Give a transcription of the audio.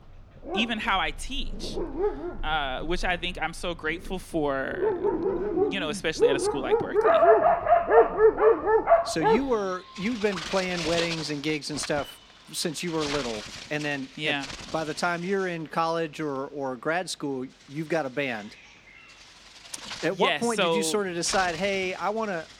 even how I teach, uh, which I think I'm so grateful for you know especially at a school like berkeley so you yeah. were you'd been playing weddings and gigs and stuff since you were little and then yeah. at, by the time you're in college or or grad school you've got a band at yeah, what point so, did you sort of decide hey i want